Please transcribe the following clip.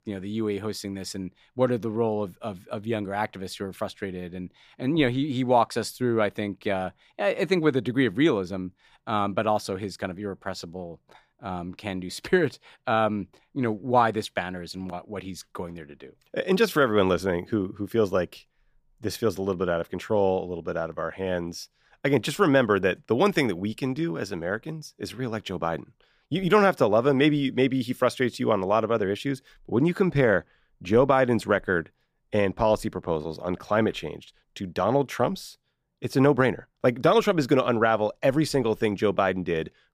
you know the UAE hosting this, and what are the role of, of of younger activists who are frustrated? And and you know, he he walks us through. I think uh, I think with a degree of realism, um, but also his kind of irrepressible. Um, can do spirit, um, you know why this banner is and what, what he's going there to do. And just for everyone listening who who feels like this feels a little bit out of control, a little bit out of our hands, again, just remember that the one thing that we can do as Americans is re-elect Joe Biden. You you don't have to love him. Maybe maybe he frustrates you on a lot of other issues. But when you compare Joe Biden's record and policy proposals on climate change to Donald Trump's. It's a no-brainer. Like Donald Trump is going to unravel every single thing Joe Biden did,